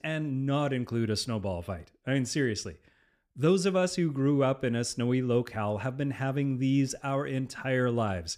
and not include a snowball fight? I mean, seriously, those of us who grew up in a snowy locale have been having these our entire lives.